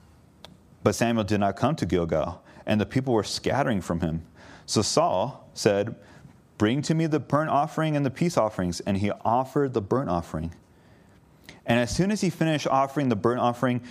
But Samuel did not come to Gilgal, and the people were scattering from him. So Saul said, Bring to me the burnt offering and the peace offerings. And he offered the burnt offering. And as soon as he finished offering the burnt offering,